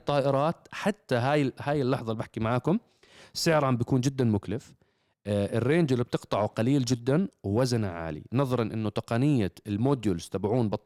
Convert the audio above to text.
الطائرات حتى هاي هاي اللحظه اللي بحكي معاكم سعرها بيكون جدا مكلف الرينج اللي بتقطعه قليل جدا ووزنه عالي نظرا انه تقنية الموديولز تبعون